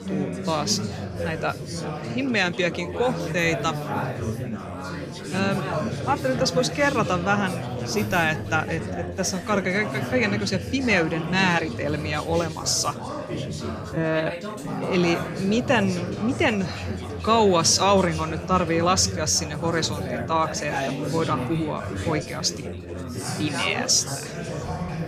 taas näitä himmeämpiäkin kohteita, mä ajattelin, että tässä voisi kerrata vähän sitä, että, että, että, tässä on kaiken näköisiä pimeyden määritelmiä olemassa. Öö, eli miten, miten kauas auringon nyt tarvii laskea sinne horisontin taakse, että me voidaan puhua oikeasti pimeästä?